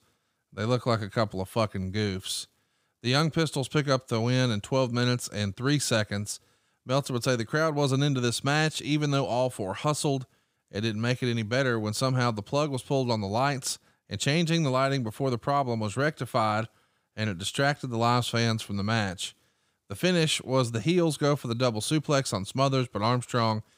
They look like a couple of fucking goofs. The Young Pistols pick up the win in 12 minutes and three seconds. Meltzer would say the crowd wasn't into this match, even though all four hustled. It didn't make it any better when somehow the plug was pulled on the lights and changing the lighting before the problem was rectified, and it distracted the live fans from the match. The finish was the heels go for the double suplex on Smothers, but Armstrong